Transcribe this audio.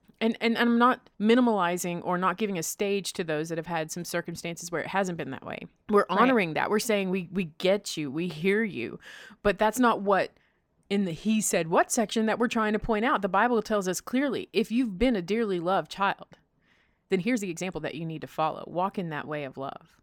And and, and I'm not minimalizing or not giving a stage to those that have had some circumstances where it hasn't been that way. We're honoring right. that. We're saying we we get you, we hear you, but that's not what in the he said what section that we're trying to point out the bible tells us clearly if you've been a dearly loved child then here's the example that you need to follow walk in that way of love